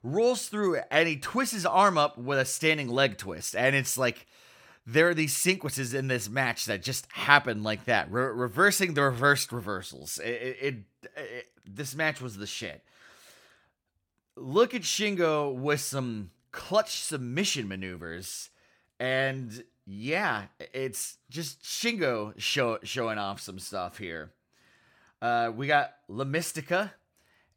rolls through, and he twists his arm up with a standing leg twist. And it's like there are these sequences in this match that just happen like that. Re- reversing the reversed reversals. It, it, it, it, this match was the shit. Look at Shingo with some clutch submission maneuvers and. Yeah, it's just Shingo show, showing off some stuff here. Uh, we got La Mystica,